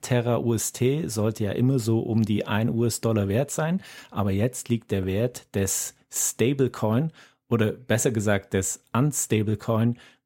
Terra UST sollte ja immer so um die 1 US-Dollar wert sein, aber jetzt liegt der Wert des Stablecoin oder besser gesagt des Unstablecoin